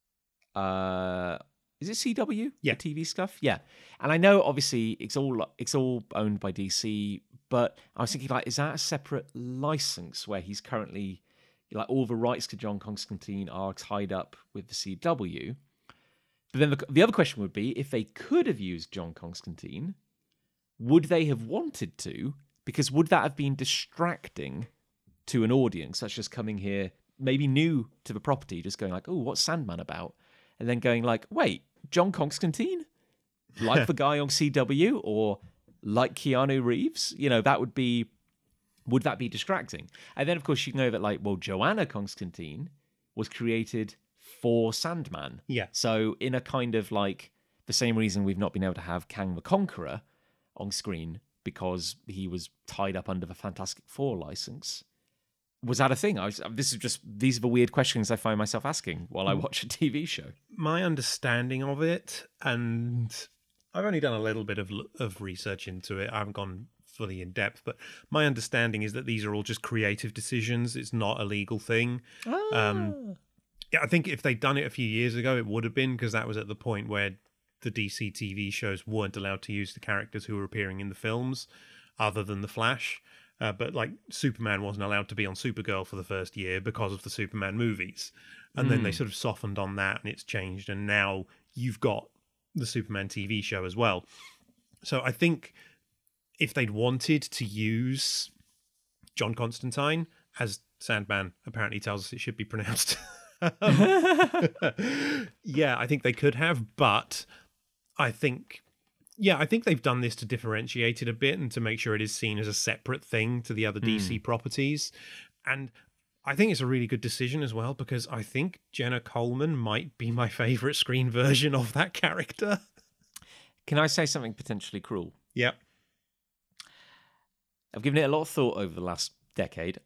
is it CW? Yeah, the TV stuff? Yeah. And I know obviously it's all it's all owned by DC, but I was thinking like is that a separate license where he's currently like all the rights to John Constantine are tied up with the CW but then the, the other question would be if they could have used john constantine would they have wanted to because would that have been distracting to an audience such as coming here maybe new to the property just going like oh what's sandman about and then going like wait john constantine like the guy on cw or like keanu reeves you know that would be would that be distracting and then of course you know that like well joanna constantine was created for Sandman, yeah. So, in a kind of like the same reason we've not been able to have Kang the Conqueror on screen because he was tied up under the Fantastic Four license, was that a thing? I. Was, this is just these are the weird questions I find myself asking while I watch a TV show. My understanding of it, and I've only done a little bit of, of research into it. I haven't gone fully in depth, but my understanding is that these are all just creative decisions. It's not a legal thing. Ah. Um, yeah, I think if they'd done it a few years ago, it would have been because that was at the point where the DC TV shows weren't allowed to use the characters who were appearing in the films, other than the Flash. Uh, but like Superman wasn't allowed to be on Supergirl for the first year because of the Superman movies, and mm. then they sort of softened on that, and it's changed, and now you've got the Superman TV show as well. So I think if they'd wanted to use John Constantine, as Sandman apparently tells us, it should be pronounced. Yeah, I think they could have, but I think, yeah, I think they've done this to differentiate it a bit and to make sure it is seen as a separate thing to the other DC Mm. properties. And I think it's a really good decision as well because I think Jenna Coleman might be my favorite screen version of that character. Can I say something potentially cruel? Yeah. I've given it a lot of thought over the last decade.